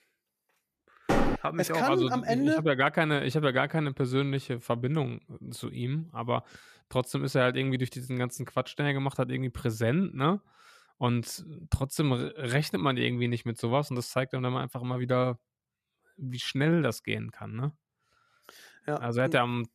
Es auch, kann also am ich ich habe ja, hab ja gar keine persönliche Verbindung zu ihm, aber trotzdem ist er halt irgendwie durch diesen ganzen Quatsch, den er gemacht hat, irgendwie präsent, ne? Und trotzdem rechnet man irgendwie nicht mit sowas und das zeigt dann einfach mal wieder, wie schnell das gehen kann, ne? Ja. Also er hat ja mhm. am